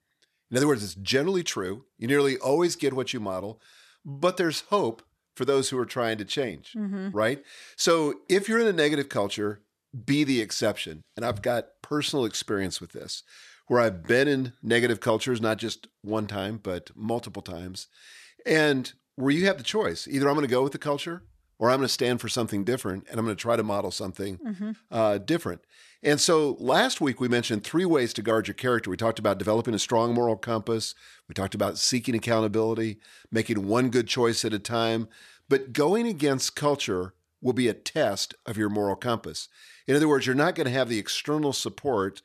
in other words it's generally true you nearly always get what you model. But there's hope for those who are trying to change, mm-hmm. right? So if you're in a negative culture, be the exception. And I've got personal experience with this where I've been in negative cultures, not just one time, but multiple times, and where you have the choice. Either I'm going to go with the culture. Or I'm gonna stand for something different and I'm gonna to try to model something mm-hmm. uh, different. And so last week, we mentioned three ways to guard your character. We talked about developing a strong moral compass, we talked about seeking accountability, making one good choice at a time. But going against culture will be a test of your moral compass. In other words, you're not gonna have the external support